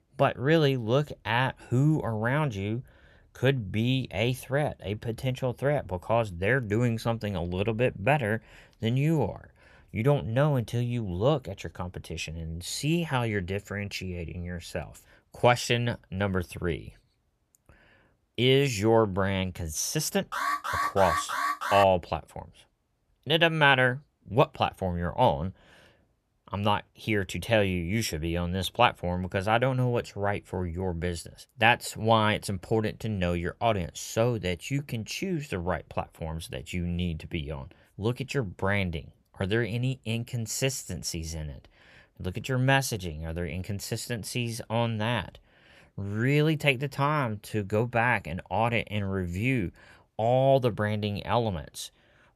But really, look at who around you could be a threat, a potential threat, because they're doing something a little bit better than you are. You don't know until you look at your competition and see how you're differentiating yourself. Question number 3. Is your brand consistent across all platforms? It doesn't matter what platform you're on. I'm not here to tell you you should be on this platform because I don't know what's right for your business. That's why it's important to know your audience so that you can choose the right platforms that you need to be on. Look at your branding. Are there any inconsistencies in it? Look at your messaging. Are there inconsistencies on that? Really take the time to go back and audit and review all the branding elements.